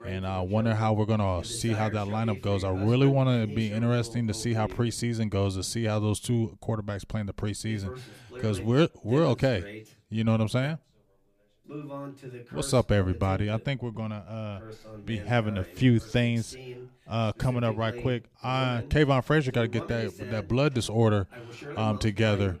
and I wonder how we're gonna see how that lineup goes. I really want it to be interesting to see how preseason goes to see how those two quarterbacks play in the preseason, cause we're we're okay. You know what I'm saying? What's up, everybody? I think we're gonna uh, be having a few things uh, coming up right quick. I Kayvon Frazier gotta get that that blood disorder um, together,